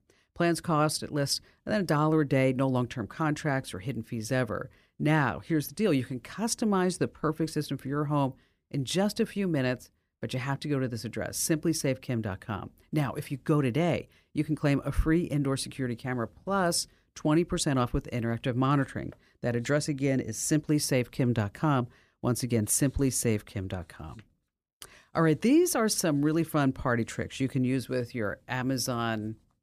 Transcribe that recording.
Plans cost at least a dollar a day, no long term contracts or hidden fees ever. Now, here's the deal you can customize the perfect system for your home in just a few minutes, but you have to go to this address, simplysafekim.com. Now, if you go today, you can claim a free indoor security camera plus 20% off with interactive monitoring. That address again is simplysafekim.com. Once again, simplysafekim.com. All right, these are some really fun party tricks you can use with your Amazon.